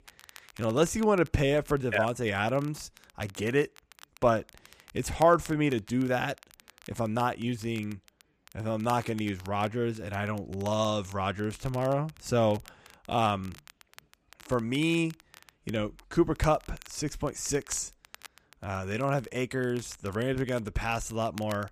You know, unless you want to pay up for Devonte yeah. Adams, I get it, but it's hard for me to do that if I'm not using, if I'm not going to use Rogers, and I don't love Rogers tomorrow. So, um, for me, you know, Cooper Cup six point six. Uh, they don't have Acres. The Rams are going to, have to pass a lot more.